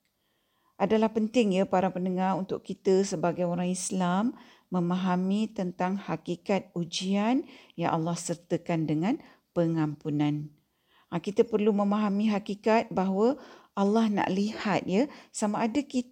Adalah penting ya para pendengar untuk kita sebagai orang Islam memahami tentang hakikat ujian yang Allah sertakan dengan pengampunan. Kita perlu memahami hakikat bahawa Allah nak lihat ya sama ada